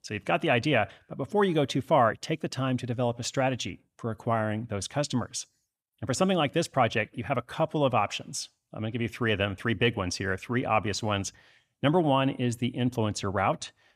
So you've got the idea, but before you go too far, take the time to develop a strategy for acquiring those customers. And for something like this project, you have a couple of options. I'm going to give you three of them, three big ones here, three obvious ones. Number one is the influencer route,